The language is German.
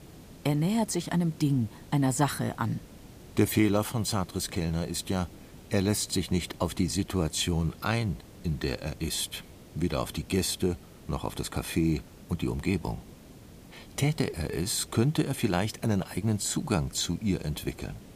Er nähert sich einem Ding, einer Sache an. Der Fehler von Zartres Kellner ist ja, er lässt sich nicht auf die Situation ein, in der er ist, weder auf die Gäste noch auf das Café und die Umgebung. Täte er es, könnte er vielleicht einen eigenen Zugang zu ihr entwickeln.